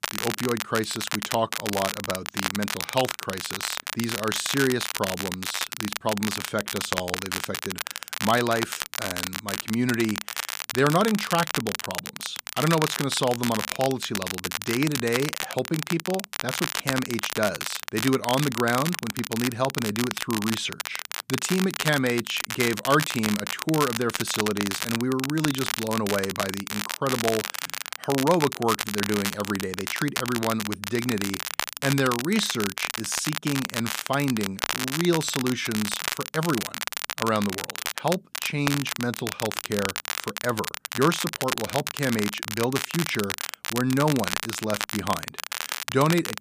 the opioid crisis, we talk a lot about the mental health crisis. These are serious problems. These problems affect us all. They've affected my life and my community. They're not intractable problems. I don't know what's going to solve them on a policy level, but day-to-day helping people, that's what CAMH does. They do it on the ground when people need help and they do it through research. The team at CAMH gave our team a tour of their facilities and we were really just blown away by the incredible heroic work that they're doing every day. They treat everyone with dignity and their research is seeking and finding real solutions for everyone around the world. Help change mental health care forever. Your support will help CAMH build a future where no one is left behind. Donate at